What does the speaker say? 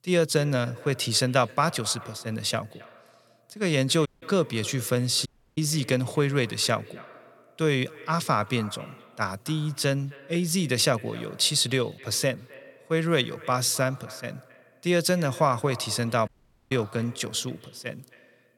第二针呢会提升到八九十 percent 的效果。这个研究个别去分析 Z 跟辉瑞的效果，对于阿法变种打第一针 A Z 的效果有七十六 percent。辉瑞有八十三 percent，第二针的话会提升到六跟九十五 percent